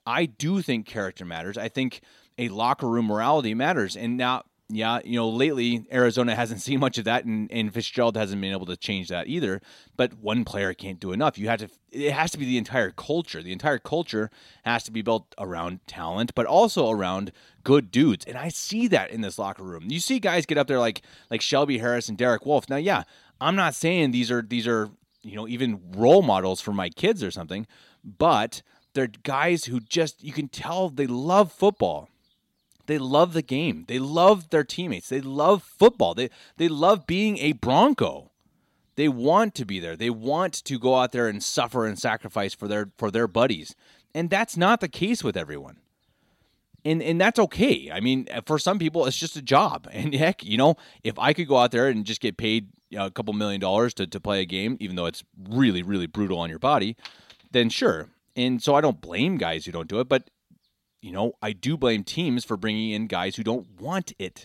I do think character matters I think a locker room morality matters and now Yeah, you know, lately Arizona hasn't seen much of that and and Fitzgerald hasn't been able to change that either. But one player can't do enough. You have to, it has to be the entire culture. The entire culture has to be built around talent, but also around good dudes. And I see that in this locker room. You see guys get up there like, like Shelby Harris and Derek Wolf. Now, yeah, I'm not saying these are, these are, you know, even role models for my kids or something, but they're guys who just, you can tell they love football. They love the game. They love their teammates. They love football. They they love being a Bronco. They want to be there. They want to go out there and suffer and sacrifice for their for their buddies. And that's not the case with everyone. And and that's okay. I mean, for some people it's just a job. And heck, you know, if I could go out there and just get paid you know, a couple million dollars to to play a game even though it's really really brutal on your body, then sure. And so I don't blame guys who don't do it, but you know i do blame teams for bringing in guys who don't want it